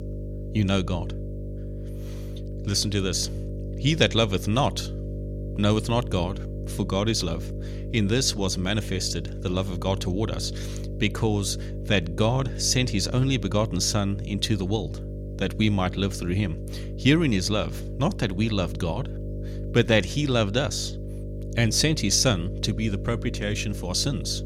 you know God listen to this he that loveth not knoweth not God for God is love in this was manifested the love of God toward us, because that God sent his only begotten Son into the world, that we might live through him. Herein is love, not that we loved God, but that he loved us, and sent his Son to be the propitiation for our sins.